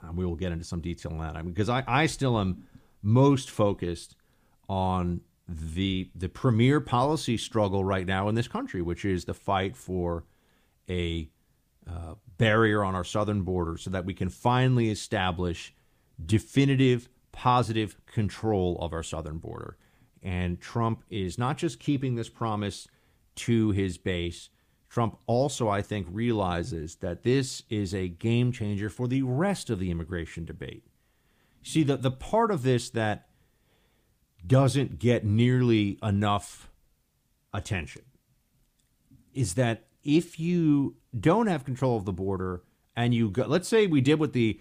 Um, we will get into some detail on that because I, mean, I, I still am most focused on the, the premier policy struggle right now in this country, which is the fight for a uh, barrier on our southern border so that we can finally establish definitive, positive control of our southern border. And Trump is not just keeping this promise to his base. Trump also, I think, realizes that this is a game changer for the rest of the immigration debate. See, the, the part of this that doesn't get nearly enough attention is that if you don't have control of the border and you, go, let's say we did with